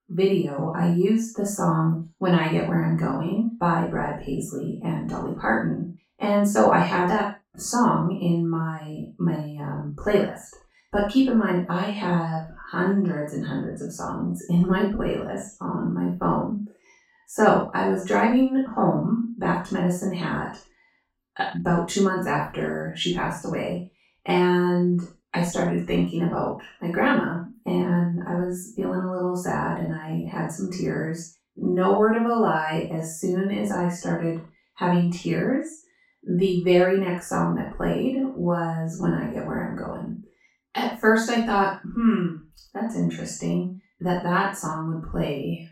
video, I used the song "When I Get Where I'm Going" by Brad Paisley and Dolly Parton. And so I had that song in my my um, playlist. But keep in mind, I have hundreds and hundreds of songs in my playlist on my phone. So I was driving home back to Medicine Hat about two months after she passed away, and I started thinking about my grandma, and I was feeling a little sad and I had some tears. No word of a lie, as soon as I started having tears, the very next song that played was When I Get Where I'm Going. At first I thought, hmm, that's interesting that that song would play